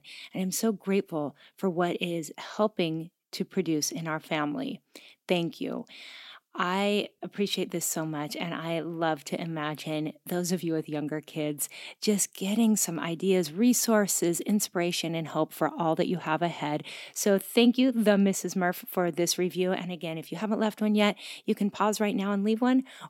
and I'm so grateful for what is helping to produce in our family. Thank you. I appreciate this so much, and I love to imagine those of you with younger kids just getting some ideas, resources, inspiration, and hope for all that you have ahead. So thank you, the Mrs. Murph, for this review. And again, if you haven't left one yet, you can pause right now and leave one